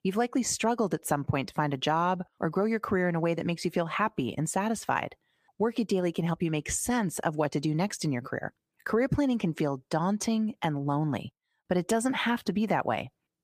you've likely struggled at some point to find a job or grow your career in a way that makes you feel happy and satisfied. Work It Daily can help you make sense of what to do next in your career. Career planning can feel daunting and lonely, but it doesn't have to be that way.